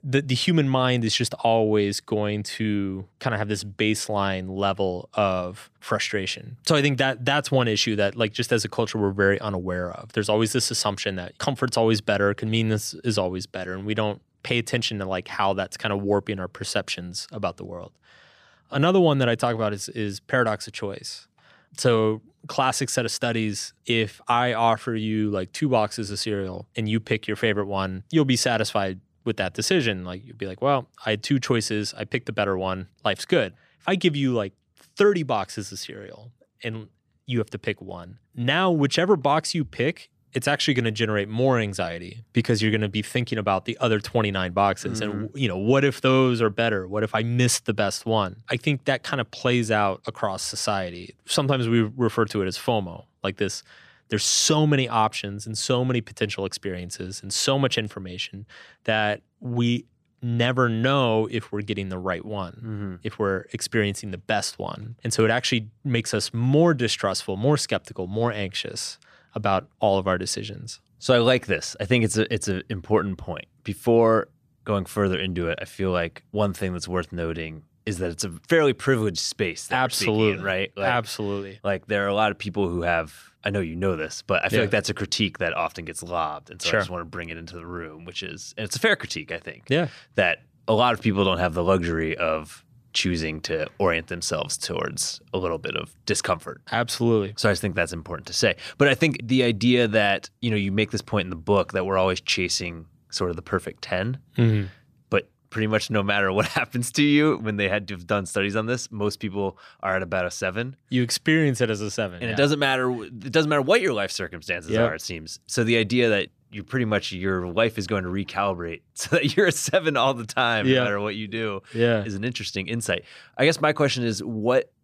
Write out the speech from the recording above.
the the human mind is just always going to kind of have this baseline level of frustration so i think that that's one issue that like just as a culture we're very unaware of there's always this assumption that comfort's always better convenience is always better and we don't pay attention to like how that's kind of warping our perceptions about the world. Another one that I talk about is is paradox of choice. So, classic set of studies if I offer you like two boxes of cereal and you pick your favorite one, you'll be satisfied with that decision. Like you'd be like, well, I had two choices, I picked the better one, life's good. If I give you like 30 boxes of cereal and you have to pick one. Now, whichever box you pick, it's actually going to generate more anxiety because you're going to be thinking about the other 29 boxes mm-hmm. and you know what if those are better what if i missed the best one i think that kind of plays out across society sometimes we refer to it as fomo like this there's so many options and so many potential experiences and so much information that we never know if we're getting the right one mm-hmm. if we're experiencing the best one and so it actually makes us more distrustful more skeptical more anxious about all of our decisions. So I like this. I think it's a, it's an important point. Before going further into it, I feel like one thing that's worth noting is that it's a fairly privileged space. That Absolutely speaking, right. Like, Absolutely. Like there are a lot of people who have. I know you know this, but I feel yeah. like that's a critique that often gets lobbed, and so sure. I just want to bring it into the room. Which is, and it's a fair critique, I think. Yeah. That a lot of people don't have the luxury of choosing to orient themselves towards a little bit of discomfort. Absolutely. So I just think that's important to say. But I think the idea that, you know, you make this point in the book that we're always chasing sort of the perfect 10. Mm-hmm. But pretty much no matter what happens to you, when they had to have done studies on this, most people are at about a 7. You experience it as a 7. And yeah. it doesn't matter it doesn't matter what your life circumstances yep. are it seems. So the idea that you pretty much, your life is going to recalibrate so that you're a seven all the time, yeah. no matter what you do. Yeah. Is an interesting insight. I guess my question is what